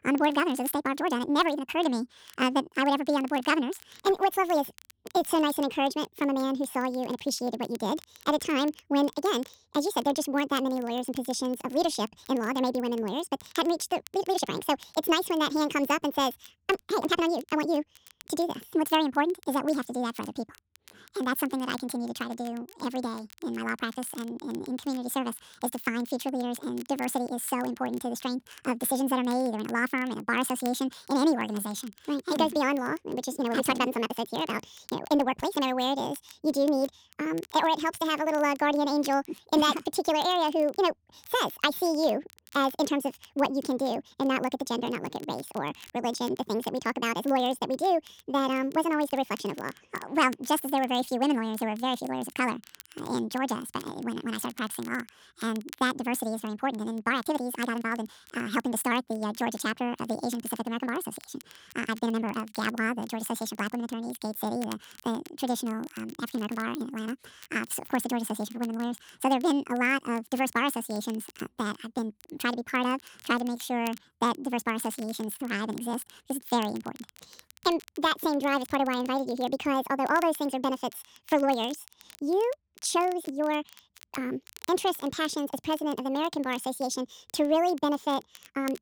on the Board of Governors of the State Bar of Georgia. And it never even occurred to me uh, that I would ever be on the Board of Governors. And what's lovely is it's so nice an encouragement from a man who saw you and appreciated what you did at a time when, again, as you said, there just weren't that many lawyers in positions of leadership in law. There may be women lawyers, but hadn't reached the lead- leadership rank. So it's nice when that hand comes up and says, I'm, Hey, I'm tapping on you. I want you to do this. And what's very important is that we have to do that for other people. And that's something that I continue to try to do every day. In my law practice and in, in community service, is to find future leaders, and diversity is so important to the strength of decisions that are made, either in a law firm, in a bar association, in any organization. Right, and it goes beyond law, which is you know what absolutely. we've talked about in some episodes here about you know in the workplace, no matter where it is, you do need, um, or it helps to have a little uh, guardian angel in that particular area who you know says i see you as in terms of what you can do and not look at the gender not look at race or religion the things that we talk about as lawyers that we do that um wasn't always the reflection of law oh, well just as there were very few women lawyers there were very few lawyers of color uh, in georgia but when when i started practicing law and that diversity is very important. And in bar activities, I got involved in uh, helping to start the uh, Georgia chapter of the Asian Pacific American Bar Association. Uh, I've been a member of GABWA, the Georgia Association of Black Women Attorneys, Gate City, the, the traditional um, African American bar in Atlanta, uh, f- of course, the Georgia Association for Women Lawyers. So there have been a lot of diverse bar associations uh, that I've been. Try to be part of, try to make sure that diverse bar associations thrive and exist because it's very important. And that same drive is part of why I invited you here because although all those things are benefits for lawyers, you chose your um, interests and passions as president of the American Bar Association to really benefit. Um,